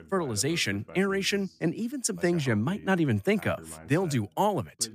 fertilization, aeration, and even some things you might not even think of. They'll do all of it,